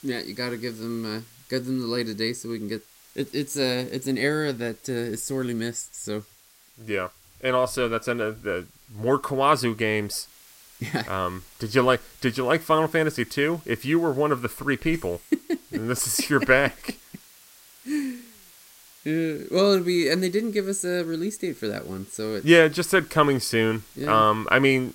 Yeah, you got to give them uh, give them the light of day so we can get it, it's a uh, it's an era that uh, is sorely missed. So yeah, and also that's the, the more Kawazu games. Yeah. um Did you like Did you like *Final Fantasy* two? If you were one of the three people, then this is your back. Uh, well, it'll be, and they didn't give us a release date for that one, so... It's... Yeah, it just said coming soon. Yeah. Um, I mean,